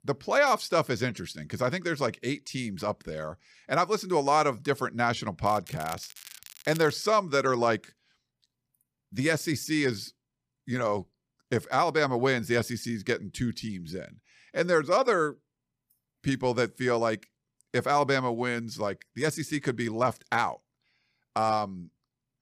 The playoff stuff is interesting because I think there's like eight teams up there. And I've listened to a lot of different national podcasts. And there's some that are like the SEC is, you know, if Alabama wins, the SEC is getting two teams in. And there's other. People that feel like if Alabama wins, like the SEC could be left out.